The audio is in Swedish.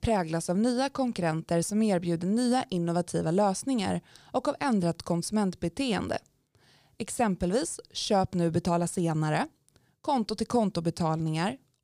präglas av nya konkurrenter som erbjuder nya innovativa lösningar och av ändrat konsumentbeteende Exempelvis köp nu betala senare, konto till konto betalningar